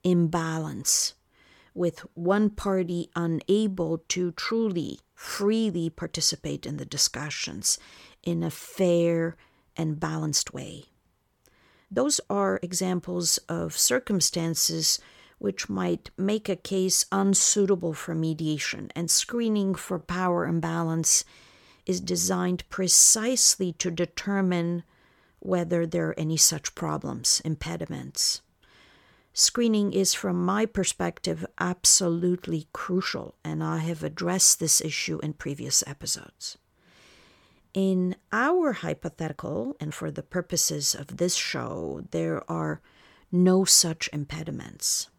Imbalance with one party unable to truly freely participate in the discussions in a fair and balanced way. Those are examples of circumstances which might make a case unsuitable for mediation, and screening for power imbalance is designed precisely to determine whether there are any such problems, impediments. Screening is, from my perspective, absolutely crucial, and I have addressed this issue in previous episodes. In our hypothetical, and for the purposes of this show, there are no such impediments.